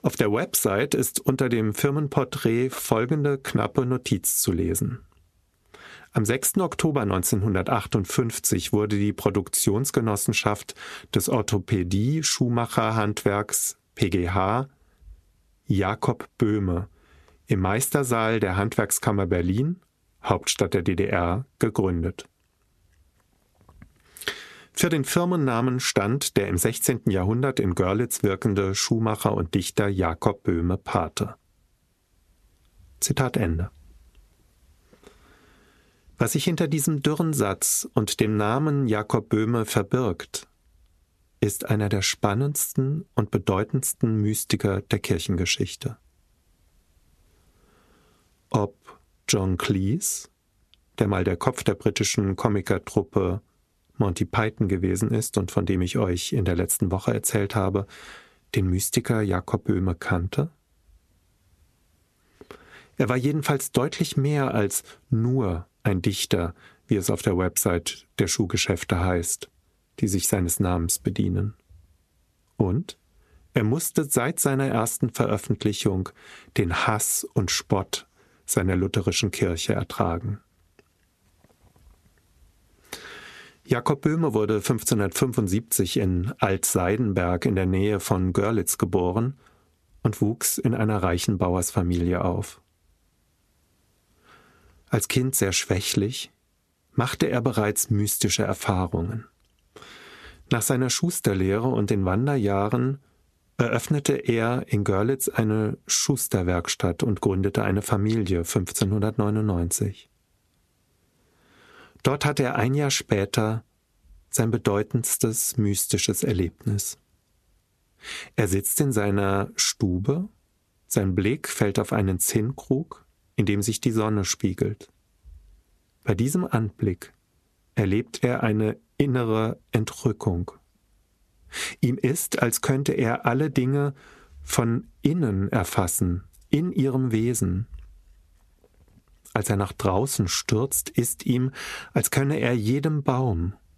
Auf der Website ist unter dem Firmenporträt folgende knappe Notiz zu lesen. Am 6. Oktober 1958 wurde die Produktionsgenossenschaft des Orthopädie Schuhmacher Handwerks PGH Jakob Böhme im Meistersaal der Handwerkskammer Berlin, Hauptstadt der DDR, gegründet. Für den Firmennamen stand der im 16. Jahrhundert in Görlitz wirkende Schuhmacher und Dichter Jakob Böhme Pater. Was sich hinter diesem dürren Satz und dem Namen Jakob Böhme verbirgt, ist einer der spannendsten und bedeutendsten Mystiker der Kirchengeschichte. Ob John Cleese, der mal der Kopf der britischen Komikertruppe Monty Python gewesen ist und von dem ich euch in der letzten Woche erzählt habe, den Mystiker Jakob Böhme kannte? Er war jedenfalls deutlich mehr als nur ein Dichter, wie es auf der Website der Schuhgeschäfte heißt, die sich seines Namens bedienen. Und er musste seit seiner ersten Veröffentlichung den Hass und Spott seiner lutherischen Kirche ertragen. Jakob Böhme wurde 1575 in Alt-Seidenberg in der Nähe von Görlitz geboren und wuchs in einer reichen Bauersfamilie auf. Als Kind sehr schwächlich, machte er bereits mystische Erfahrungen. Nach seiner Schusterlehre und den Wanderjahren eröffnete er in Görlitz eine Schusterwerkstatt und gründete eine Familie 1599. Dort hat er ein Jahr später sein bedeutendstes mystisches Erlebnis. Er sitzt in seiner Stube, sein Blick fällt auf einen Zinnkrug, in dem sich die Sonne spiegelt. Bei diesem Anblick erlebt er eine innere Entrückung. Ihm ist, als könnte er alle Dinge von innen erfassen, in ihrem Wesen. Als er nach draußen stürzt, ist ihm, als könne er jedem Baum